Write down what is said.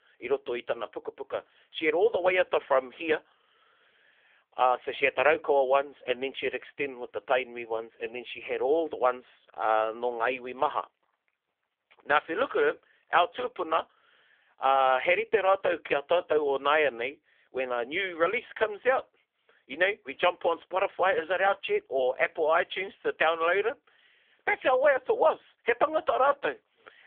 i roto i tana puka puka. She had all the wayata from here, uh, so she had the Raukawa ones, and then she'd extend with the Tainui ones, and then she had all the ones uh, no Ngaiwi Maha. Now, if you look at it, Our tūpuna, he uh, rite rātou ki a tātou o nāi anei, when a new release comes out, you know, we jump on Spotify, is it out yet? Or Apple iTunes to download it. That's how waiata was. He tangata rātou.